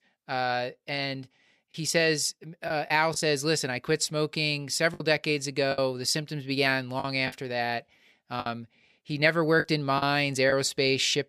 uh, and he says uh, al says listen i quit smoking several decades ago the symptoms began long after that um, he never worked in mines aerospace